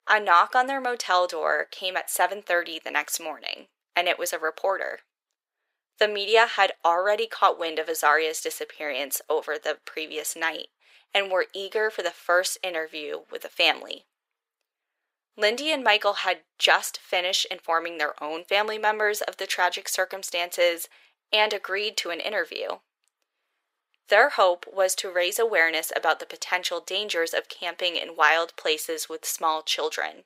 a knock on their motel door came at 7:30 the next morning And it was a reporter. The media had already caught wind of Azaria's disappearance over the previous night and were eager for the first interview with the family. Lindy and Michael had just finished informing their own family members of the tragic circumstances and agreed to an interview. Their hope was to raise awareness about the potential dangers of camping in wild places with small children.